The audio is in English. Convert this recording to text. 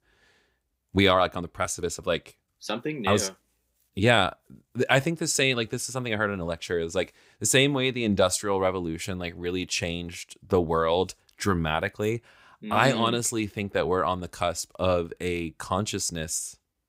we are like on the precipice of like something new. I was, yeah, I think the same. Like this is something I heard in a lecture. Is like the same way the industrial revolution like really changed the world dramatically. Mm. I honestly think that we're on the cusp of a consciousness.